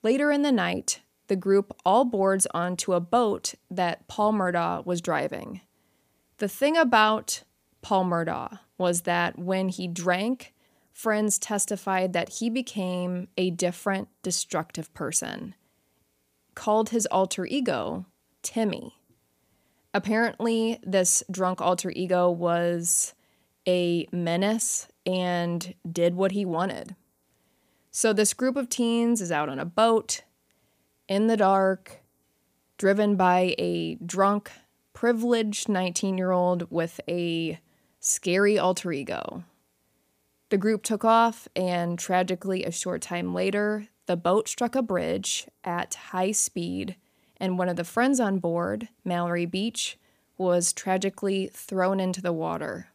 Later in the night, the group all boards onto a boat that Paul Murdaugh was driving. The thing about Paul Murdaugh was that when he drank, friends testified that he became a different, destructive person. Called his alter ego Timmy. Apparently, this drunk alter ego was a menace and did what he wanted. So, this group of teens is out on a boat in the dark, driven by a drunk, privileged 19 year old with a scary alter ego. The group took off, and tragically, a short time later, the boat struck a bridge at high speed. And one of the friends on board, Mallory Beach, was tragically thrown into the water.